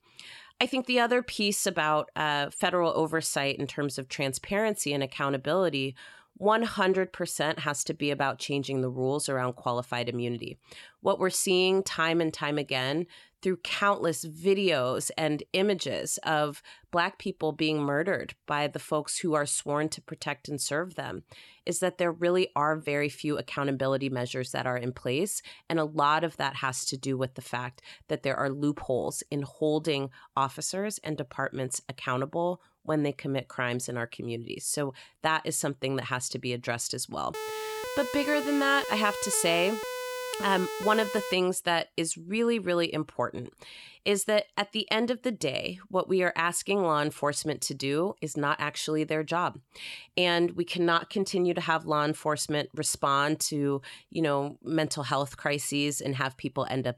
I think the other piece about uh, federal oversight in terms of transparency and accountability, one hundred percent, has to be about changing the rules around qualified immunity. What we're seeing time and time again. Through countless videos and images of Black people being murdered by the folks who are sworn to protect and serve them, is that there really are very few accountability measures that are in place. And a lot of that has to do with the fact that there are loopholes in holding officers and departments accountable when they commit crimes in our communities. So that is something that has to be addressed as well. But bigger than that, I have to say, um one of the things that is really really important is that at the end of the day, what we are asking law enforcement to do is not actually their job. And we cannot continue to have law enforcement respond to, you know, mental health crises and have people end up